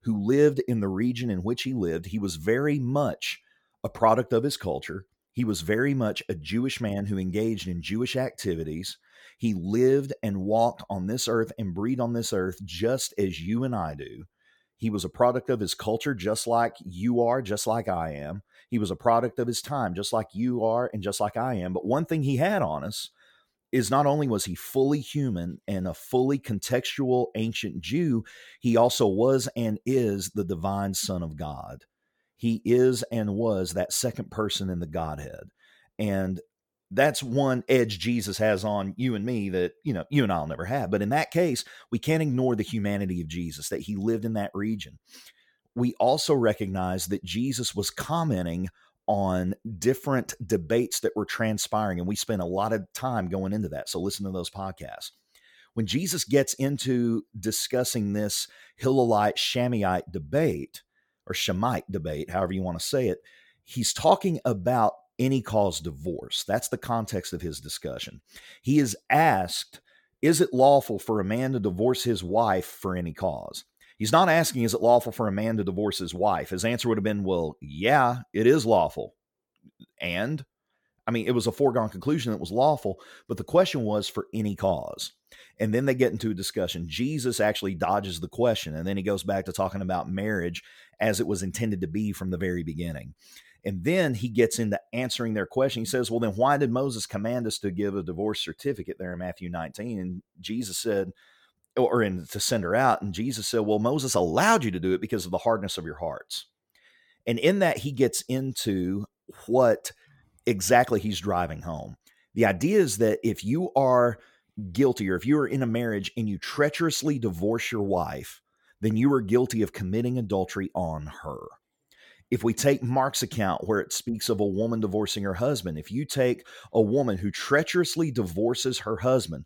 who lived in the region in which he lived. He was very much a product of his culture, he was very much a Jewish man who engaged in Jewish activities. He lived and walked on this earth and breathed on this earth just as you and I do. He was a product of his culture, just like you are, just like I am. He was a product of his time, just like you are, and just like I am. But one thing he had on us is not only was he fully human and a fully contextual ancient Jew, he also was and is the divine son of God. He is and was that second person in the Godhead. And that's one edge Jesus has on you and me that you know you and I'll never have. But in that case, we can't ignore the humanity of Jesus that he lived in that region. We also recognize that Jesus was commenting on different debates that were transpiring, and we spend a lot of time going into that. So listen to those podcasts. When Jesus gets into discussing this Hillelite-Shamite debate or Shamite debate, however you want to say it, he's talking about. Any cause divorce. That's the context of his discussion. He is asked, Is it lawful for a man to divorce his wife for any cause? He's not asking, Is it lawful for a man to divorce his wife? His answer would have been, Well, yeah, it is lawful. And, I mean, it was a foregone conclusion that was lawful, but the question was, For any cause? And then they get into a discussion. Jesus actually dodges the question, and then he goes back to talking about marriage as it was intended to be from the very beginning. And then he gets into answering their question. He says, Well, then why did Moses command us to give a divorce certificate there in Matthew 19? And Jesus said, Or in, to send her out. And Jesus said, Well, Moses allowed you to do it because of the hardness of your hearts. And in that, he gets into what exactly he's driving home. The idea is that if you are guilty or if you are in a marriage and you treacherously divorce your wife, then you are guilty of committing adultery on her. If we take Mark's account where it speaks of a woman divorcing her husband, if you take a woman who treacherously divorces her husband,